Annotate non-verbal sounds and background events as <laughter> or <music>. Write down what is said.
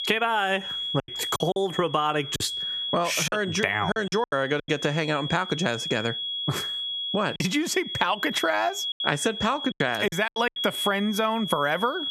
okay, bye. Like cold robotic just Well, shut her and jo- down. her and Jora are going to get to hang out in Palcatraz together. <laughs> what? Did you say Palcatraz? I said Palcatraz. Is that like the friend zone forever?